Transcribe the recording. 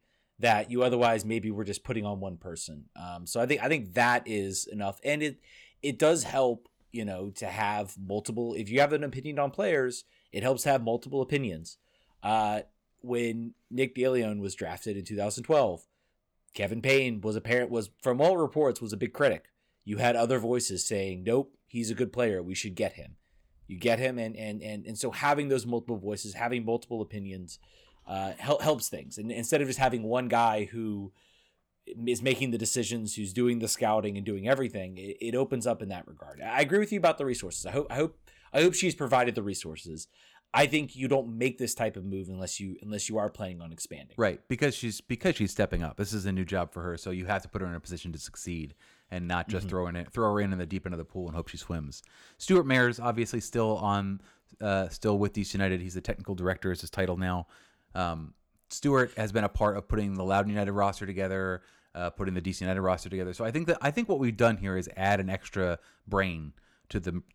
that you otherwise maybe were just putting on one person. Um, so I think I think that is enough, and it it does help. You know, to have multiple—if you have an opinion on players, it helps to have multiple opinions. Uh, when Nick DeLeon was drafted in 2012, Kevin Payne was apparent was from all reports was a big critic. You had other voices saying, "Nope, he's a good player. We should get him." You get him, and and and and so having those multiple voices, having multiple opinions, uh, hel- helps things. And instead of just having one guy who. Is making the decisions, who's doing the scouting and doing everything. It, it opens up in that regard. I agree with you about the resources. I hope, I hope, I hope she's provided the resources. I think you don't make this type of move unless you unless you are planning on expanding. Right, because she's because she's stepping up. This is a new job for her, so you have to put her in a position to succeed and not just mm-hmm. throw in throw her in in the deep end of the pool and hope she swims. Stuart Mayer is obviously still on, uh, still with East United. He's the technical director is his title now. Um, Stuart has been a part of putting the Loud United roster together. Uh, Putting the DC United roster together, so I think that I think what we've done here is add an extra brain to the